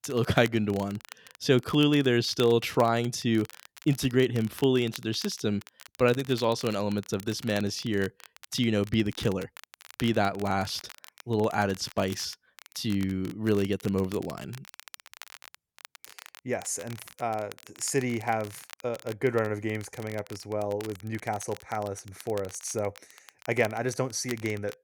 to Okai Gundawan. So clearly, they're still trying to integrate him fully into their system. But I think there's also an element of this man is here to you know be the killer, be that last. Little added spice to really get them over the line. Yes. And uh, City have a, a good run of games coming up as well with Newcastle, Palace, and Forest. So, again, I just don't see a game that